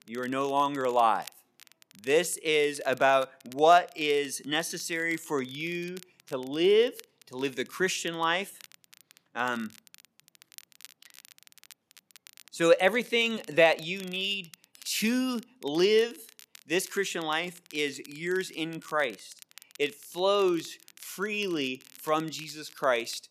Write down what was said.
you are no longer alive. This is about what is necessary for you to live, to live the Christian life. Um, so, everything that you need to live this Christian life is yours in Christ, it flows freely from Jesus Christ